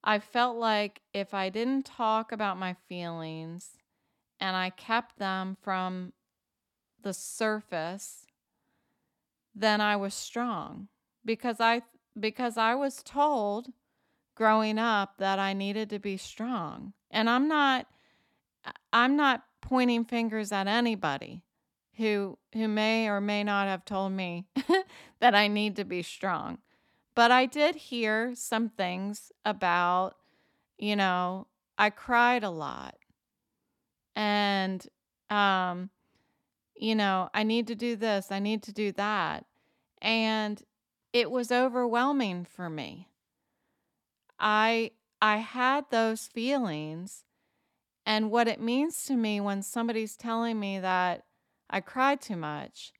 I felt like if I didn't talk about my feelings and I kept them from the surface, then I was strong because i because i was told growing up that i needed to be strong and i'm not i'm not pointing fingers at anybody who who may or may not have told me that i need to be strong but i did hear some things about you know i cried a lot and um, you know i need to do this i need to do that and it was overwhelming for me i i had those feelings and what it means to me when somebody's telling me that i cry too much